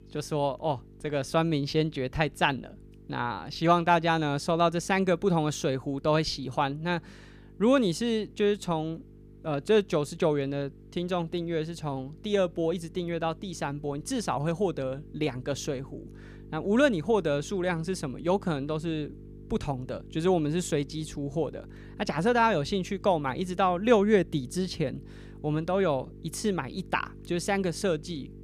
就说哦，这个酸明先觉太赞了。那希望大家呢收到这三个不同的水壶都会喜欢。那如果你是就是从呃，这九十九元的听众订阅是从第二波一直订阅到第三波，你至少会获得两个水壶。那无论你获得的数量是什么，有可能都是不同的，就是我们是随机出货的。那假设大家有兴趣购买，一直到六月底之前，我们都有一次买一打，就是三个设计